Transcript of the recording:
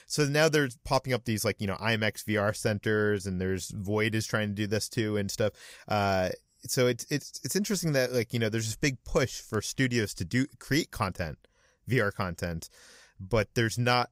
so now they're popping up these like you know imx vr centers and there's void is trying to do this too and stuff uh, so it's it's it's interesting that like you know there's this big push for studios to do create content vr content but there's not